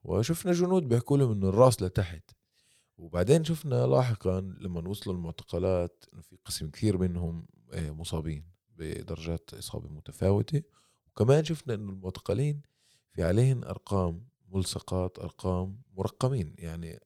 وشفنا جنود بيحكوا لهم انه الراس لتحت وبعدين شفنا لاحقا لما وصلوا المعتقلات انه في قسم كثير منهم مصابين بدرجات اصابه متفاوته وكمان شفنا انه المعتقلين في عليهم ارقام ملصقات ارقام مرقمين يعني